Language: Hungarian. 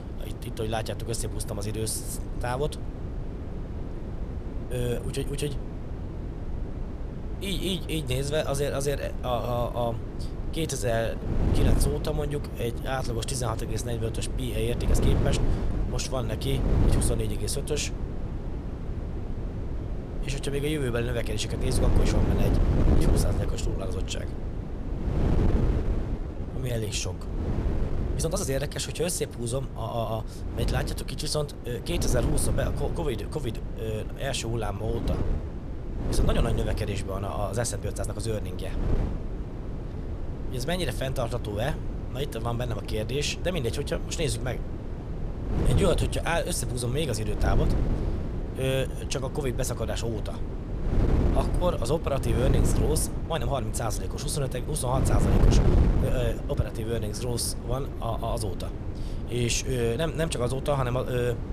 a, a itt, ahogy itt, látjátok, összehúztam az időszávot. Úgyhogy, úgy, úgy. így, így, így, nézve, azért, azért a, a, a 2009 óta mondjuk egy átlagos 16,45-ös PE értékhez képest most van neki egy 24,5-ös, és hogyha még a jövőben a növekedéseket nézzük, akkor is van benne egy, egy 20%-os ami elég sok. Viszont az az érdekes, hogyha összehúzom, a, a, a, mert itt látjátok itt, viszont 2020 a COVID, COVID ö, első hullám óta, viszont nagyon nagy növekedésben van az S&P 500-nak az earningje. Hogy ez mennyire fenntartható-e? Na itt van bennem a kérdés, de mindegy, hogyha most nézzük meg. Egy olyan, hogyha összehúzom még az időtávot, csak a COVID beszakadás óta, akkor az operatív earnings growth majdnem 30%-os, 26%-os ö, ö, operatív earnings growth van a, a, azóta. És ö, nem, nem csak azóta, hanem a, ö,